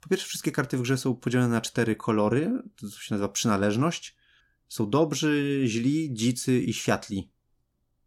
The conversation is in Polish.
pierwsze, wszystkie karty w grze są podzielone na cztery kolory, to się nazywa przynależność. Są Dobrzy, Źli, Dzicy i Światli.